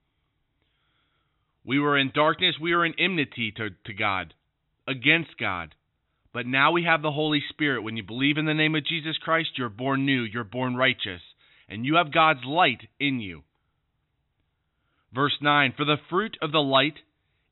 We were in darkness, we were in enmity to, to God, against God. But now we have the Holy Spirit. When you believe in the name of Jesus Christ, you're born new, you're born righteous. And you have God's light in you. Verse 9, for the fruit of the light